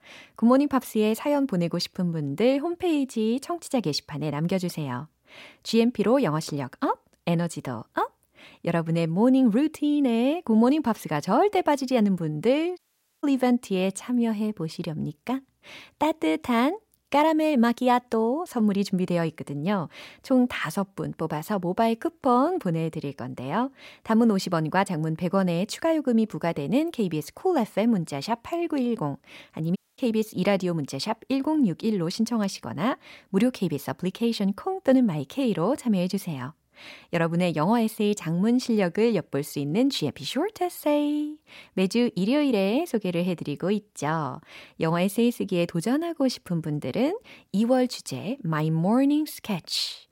굿모닝팝스에 사연 보내고 싶은 분들 홈페이지 청취자 게시판에 남겨주세요 GMP로 영어 실력 업! 에너지도, 어? 여러분의 모닝 루틴에 구모닝 팝스가 절대 빠지지 않는 분들, 스페셜 이벤트에 참여해 보시렵니까? 따뜻한 까라멜 마키아또 선물이 준비되어 있거든요. 총5섯분 뽑아서 모바일 쿠폰 보내드릴 건데요. 담문 50원과 장문 100원에 추가요금이 부과되는 KBS 콜FM cool 문자샵 8910, 아니면 KBS 이라디오 문자샵 1061로 신청하시거나, 무료 KBS 애플리케이션콩 또는 마이K로 참여해 주세요. 여러분의 영어 에세이 장문 실력을 엿볼 수 있는 GP Short Essay. 매주 일요일에 소개를 해 드리고 있죠. 영어 에세이 쓰기에 도전하고 싶은 분들은 2월 주제 My Morning Sketch.